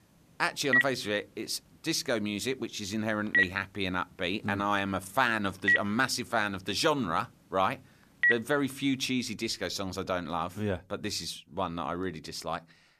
Actually, on the face of it, it's disco music, which is inherently happy and upbeat. Mm. And I am a fan of the—a massive fan of the genre. Right? There are very few cheesy disco songs I don't love. Yeah. But this is one that I really dislike.